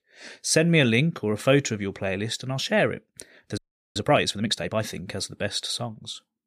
Send me a link or a photo of your playlist and I'll share it. There's a prize for the mixtape I think has the best songs.